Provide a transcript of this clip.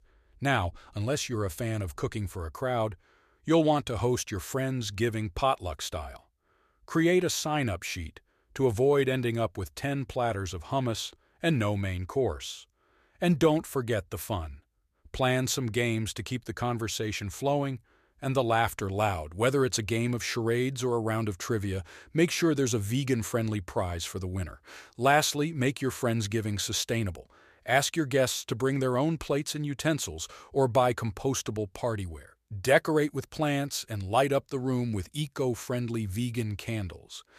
Now, unless you're a fan of cooking for a crowd, you'll want to host your friends giving potluck style. Create a sign up sheet to avoid ending up with 10 platters of hummus and no main course. And don't forget the fun. Plan some games to keep the conversation flowing. And the laughter loud. Whether it's a game of charades or a round of trivia, make sure there's a vegan friendly prize for the winner. Lastly, make your friends giving sustainable. Ask your guests to bring their own plates and utensils, or buy compostable partyware. Decorate with plants and light up the room with eco friendly vegan candles.